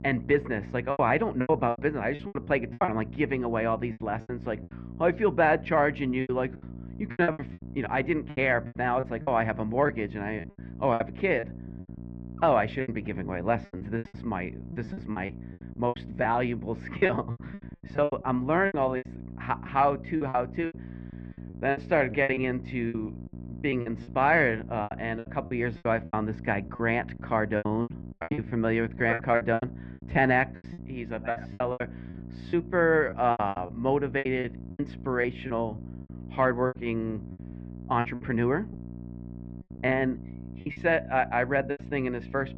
and business like oh i don't know about business i just want to play guitar and i'm like giving away all these lessons like I feel bad charging you. Like, you can have. A, you know, I didn't care, but now it's like, oh, I have a mortgage, and I, oh, I have a kid. Oh, I shouldn't be giving away lessons. This is my. This is my most valuable skill. so I'm learning all these h- how to how to. Then started getting into being inspired, uh, and a couple of years ago, I found this guy Grant Cardone. Are hmm. you familiar with Grant sure. Cardone? Ten X. He's a oh, yeah. bestseller. Super uh, motivated, inspirational, hardworking entrepreneur. And he said, I, I read this thing in his first